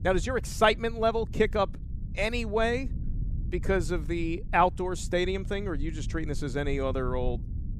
Now, does your excitement level kick up anyway because of the outdoor stadium thing, or are you just treating this as any other old